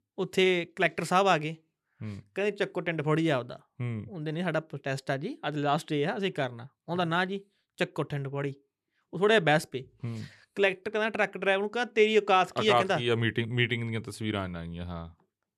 उथे कलेक्टर साहब आ गए हम्म कदे चक्को टਿੰਡफोड़ी जा आपदा हम्म ओंदे नहीं ਸਾਡਾ ਪ੍ਰੋਟੈਸਟ ਆ ਜੀ ਅੱਜ ਲਾਸਟ ਡੇ ਆ ਅਸੀਂ ਕਰਨਾ ਉਹਦਾ ਨਾ ਜੀ ਚੱਕੋ ਠੰਡਪੋੜੀ ਉਹ ਥੋੜਾ ਬੈਸਪੇ ਹਮ्म कलेक्टर ਕਹਿੰਦਾ ਟਰੱਕ ਡਰਾਈਵਰ ਨੂੰ ਕਹਿੰਦਾ ਤੇਰੀ ਔਕਾਤ ਕੀ ਆ ਕਹਿੰਦਾ ਹਾਂਜੀ ਆ ਮੀਟਿੰਗ ਮੀਟਿੰਗ ਦੀਆਂ ਤਸਵੀਰਾਂ ਆਈਆਂ ਨਹੀਂ ਆ ਹਾਂ